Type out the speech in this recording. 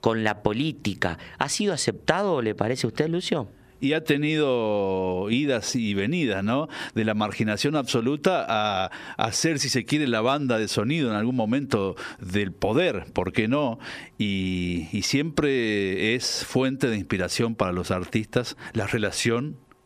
con la política? ¿Ha sido aceptado, le parece a usted, Lucio? Y ha tenido idas y venidas, ¿no? De la marginación absoluta a, a ser, si se quiere, la banda de sonido en algún momento del poder, ¿por qué no? Y, y siempre es fuente de inspiración para los artistas la relación.